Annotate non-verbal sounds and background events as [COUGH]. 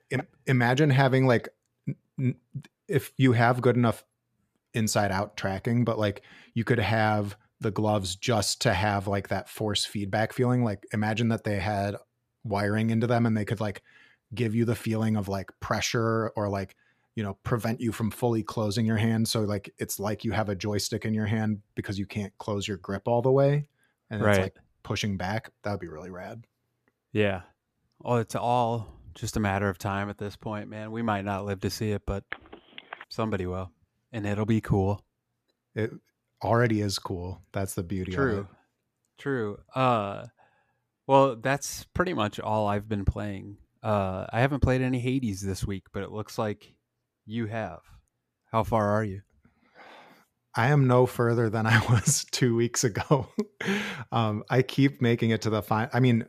Im- imagine having like n- if you have good enough inside out tracking, but like you could have the gloves just to have like that force feedback feeling. Like imagine that they had wiring into them and they could like give you the feeling of like pressure or like you know prevent you from fully closing your hand so like it's like you have a joystick in your hand because you can't close your grip all the way and right. it's like pushing back that would be really rad Yeah Oh it's all just a matter of time at this point man we might not live to see it but somebody will and it'll be cool It already is cool that's the beauty True. of it True True uh well, that's pretty much all I've been playing. Uh, I haven't played any Hades this week, but it looks like you have. How far are you? I am no further than I was two weeks ago. [LAUGHS] um, I keep making it to the final. I mean,